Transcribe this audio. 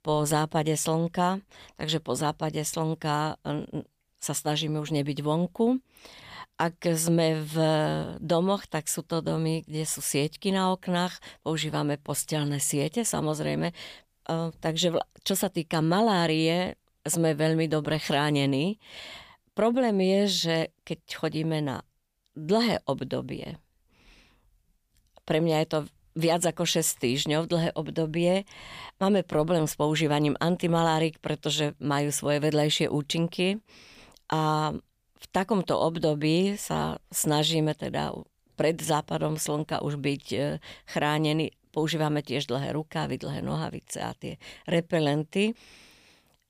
po západe slnka, takže po západe slnka sa snažíme už nebyť vonku. Ak sme v domoch, tak sú to domy, kde sú sieťky na oknách. Používame posteľné siete, samozrejme. Takže, čo sa týka malárie, sme veľmi dobre chránení. Problém je, že keď chodíme na dlhé obdobie, pre mňa je to viac ako 6 týždňov dlhé obdobie, máme problém s používaním antimalárik, pretože majú svoje vedlejšie účinky. A v takomto období sa snažíme teda pred západom slnka už byť chránení. Používame tiež dlhé rukavy, dlhé nohavice a tie repelenty.